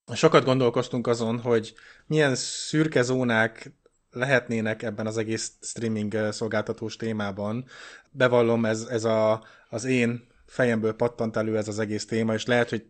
Sokat gondolkoztunk azon, hogy milyen szürke zónák lehetnének ebben az egész streaming szolgáltatós témában. Bevallom, ez, ez a, az én fejemből pattant elő ez az egész téma, és lehet, hogy